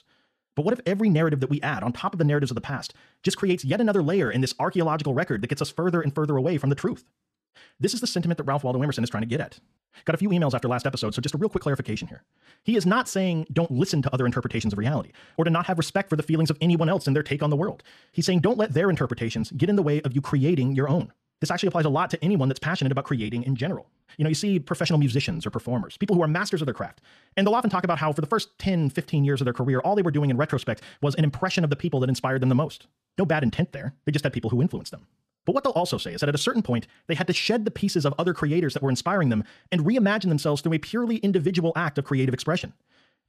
But what if every narrative that we add on top of the narratives of the past? just creates yet another layer in this archaeological record that gets us further and further away from the truth this is the sentiment that ralph waldo emerson is trying to get at got a few emails after last episode so just a real quick clarification here he is not saying don't listen to other interpretations of reality or to not have respect for the feelings of anyone else and their take on the world he's saying don't let their interpretations get in the way of you creating your own this actually applies a lot to anyone that's passionate about creating in general. You know, you see professional musicians or performers, people who are masters of their craft, and they'll often talk about how, for the first 10, 15 years of their career, all they were doing in retrospect was an impression of the people that inspired them the most. No bad intent there, they just had people who influenced them. But what they'll also say is that at a certain point, they had to shed the pieces of other creators that were inspiring them. And reimagine themselves through a purely individual act of creative expression.